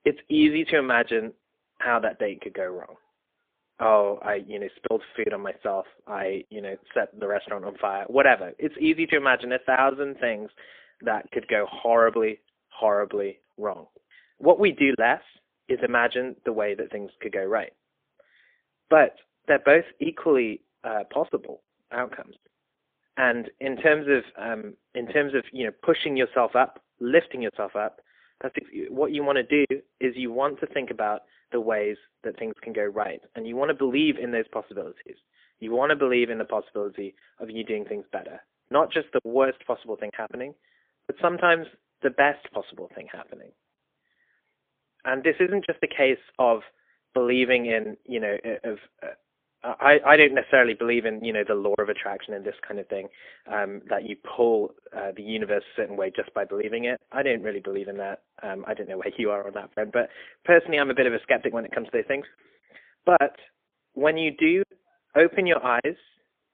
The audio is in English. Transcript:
It's easy to imagine how that date could go wrong. Oh, I you know spilled food on myself, I you know set the restaurant on fire, whatever. It's easy to imagine a thousand things that could go horribly horribly wrong. What we do less is imagine the way that things could go right. But they're both equally uh, possible outcomes. And in terms of um, in terms of you know pushing yourself up, lifting yourself up, that's ex- what you want to do is you want to think about the ways that things can go right. and you want to believe in those possibilities. You want to believe in the possibility of you doing things better, not just the worst possible thing happening, but sometimes the best possible thing happening. And this isn't just a case of, Believing in, you know, of, uh, I, I don't necessarily believe in, you know, the law of attraction and this kind of thing, um, that you pull, uh, the universe a certain way just by believing it. I don't really believe in that. Um, I don't know where you are on that, front, But personally, I'm a bit of a skeptic when it comes to those things. But when you do open your eyes